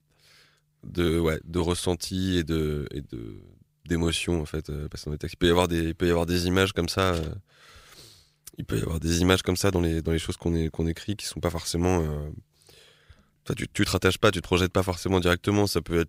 de, ouais, de ressenti et, de, et de, d'émotion, en fait. Il peut y avoir des images comme ça dans les, dans les choses qu'on, est, qu'on écrit qui sont pas forcément... Euh, Enfin, tu ne te rattaches pas tu te projettes pas forcément directement ça peut